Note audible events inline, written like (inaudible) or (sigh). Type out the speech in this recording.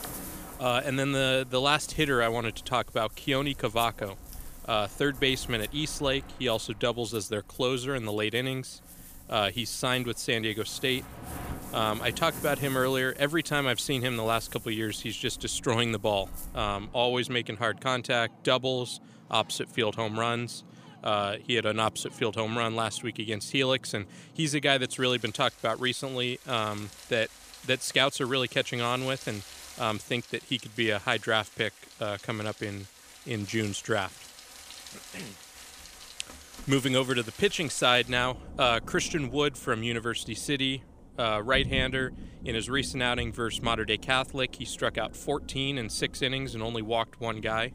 and then the, the last hitter I wanted to talk about, Keone Cavaco, uh, third baseman at Eastlake. He also doubles as their closer in the late innings. Uh, he's signed with San Diego State. Um, I talked about him earlier. Every time I've seen him the last couple of years, he's just destroying the ball. Um, always making hard contact, doubles, opposite field home runs. Uh, he had an opposite field home run last week against Helix, and he's a guy that's really been talked about recently um, that, that scouts are really catching on with and um, think that he could be a high draft pick uh, coming up in, in June's draft. (clears throat) Moving over to the pitching side now, uh, Christian Wood from University City. Uh, right-hander in his recent outing versus modern-day catholic he struck out 14 in six innings and only walked one guy